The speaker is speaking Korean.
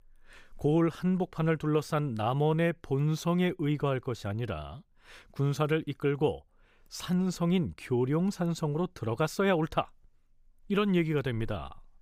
고울 한복판을 둘러싼 남원의 본성에 의거할 것이 아니라, 군사를 이끌고, 산성인 교룡산성으로 들어갔어야 옳다. 이런 얘기가 됩니다.